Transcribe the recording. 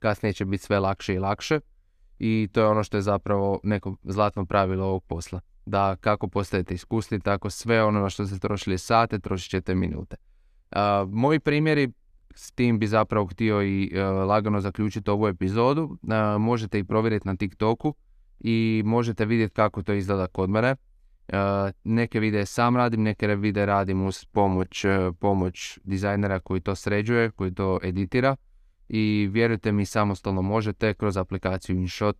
kasnije će biti sve lakše i lakše i to je ono što je zapravo neko zlatno pravilo ovog posla da kako postajete iskusni, tako sve ono na što ste trošili sate trošit ćete minute a, moji primjeri s tim bi zapravo htio i e, lagano zaključiti ovu epizodu. E, možete i provjeriti na TikToku i možete vidjeti kako to izgleda kod mene. E, neke vide sam radim, neke vide radim uz pomoć, e, pomoć dizajnera koji to sređuje, koji to editira. I vjerujte mi samostalno možete kroz aplikaciju Inshot